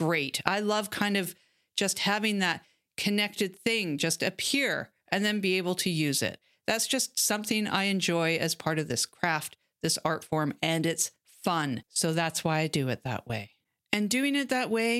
I love kind of just having that connected thing just appear and then be able to use it. That's just something I enjoy as part of this craft, this art form, and it's fun. So that's why I do it that way. And doing it that way,